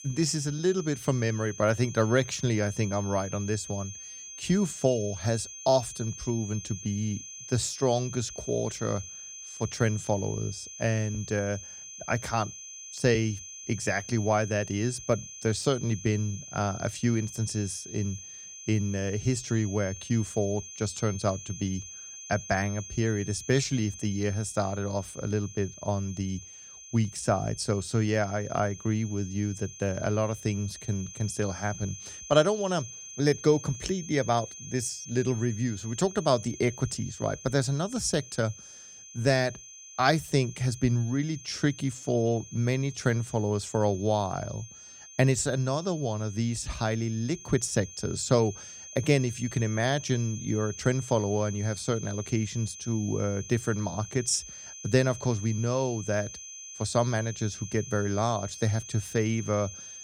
this is a little bit from memory but I think directionally I think I'm right on this one Q4 has often proven to be the strongest quarter for trend followers and uh, I can't say exactly why that is but there's certainly been uh, a few instances in in uh, history where Q4 just turns out to be a banger period especially if the year has started off a little bit on the weak side so so yeah i i agree with you that the, a lot of things can can still happen but i don't want to let go completely about this little review so we talked about the equities right but there's another sector that i think has been really tricky for many trend followers for a while and it's another one of these highly liquid sectors so again if you can imagine you're a trend follower and you have certain allocations to uh, different markets then of course we know that for some managers who get very large, they have to favor